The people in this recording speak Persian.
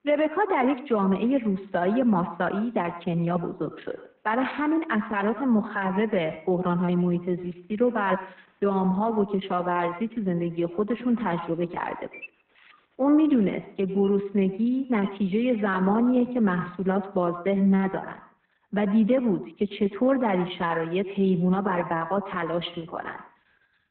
ربکا در یک جامعه روستایی ماسایی در کنیا بزرگ شد. برای همین اثرات مخرب بحران‌های محیط زیستی رو بر دامها و کشاورزی تو زندگی خودشون تجربه کرده بود. اون میدونست که گرسنگی نتیجه زمانیه که محصولات بازده ندارن و دیده بود که چطور در این شرایط حیوونا بر بقا تلاش می‌کنند.